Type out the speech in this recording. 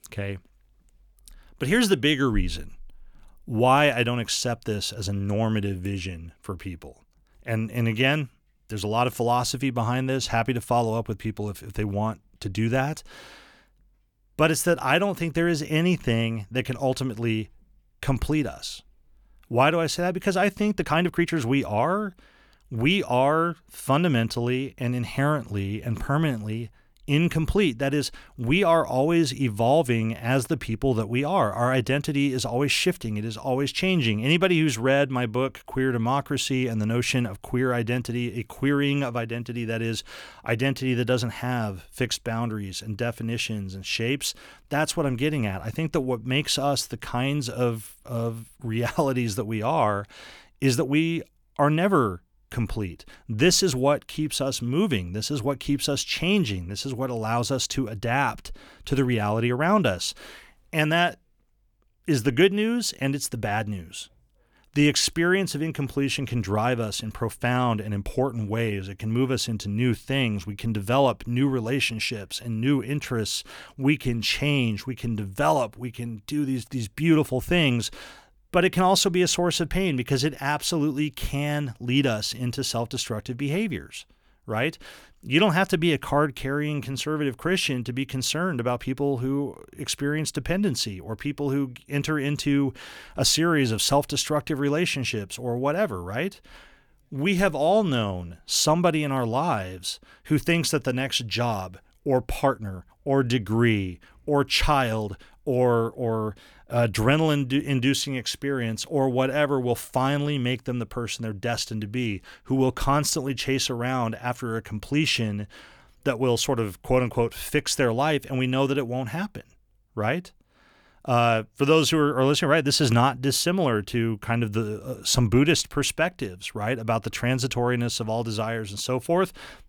okay? But here's the bigger reason why I don't accept this as a normative vision for people. And and again, there's a lot of philosophy behind this. Happy to follow up with people if if they want to do that. But it's that I don't think there is anything that can ultimately Complete us. Why do I say that? Because I think the kind of creatures we are, we are fundamentally and inherently and permanently incomplete that is we are always evolving as the people that we are our identity is always shifting it is always changing anybody who's read my book queer democracy and the notion of queer identity a querying of identity that is identity that doesn't have fixed boundaries and definitions and shapes that's what i'm getting at i think that what makes us the kinds of of realities that we are is that we are never complete this is what keeps us moving this is what keeps us changing this is what allows us to adapt to the reality around us and that is the good news and it's the bad news the experience of incompletion can drive us in profound and important ways it can move us into new things we can develop new relationships and new interests we can change we can develop we can do these, these beautiful things but it can also be a source of pain because it absolutely can lead us into self destructive behaviors, right? You don't have to be a card carrying conservative Christian to be concerned about people who experience dependency or people who enter into a series of self destructive relationships or whatever, right? We have all known somebody in our lives who thinks that the next job or partner or degree or child or or uh, adrenaline indu- inducing experience or whatever will finally make them the person they're destined to be who will constantly chase around after a completion that will sort of quote unquote fix their life and we know that it won't happen right uh, for those who are listening, right, this is not dissimilar to kind of the uh, some Buddhist perspectives, right, about the transitoriness of all desires and so forth.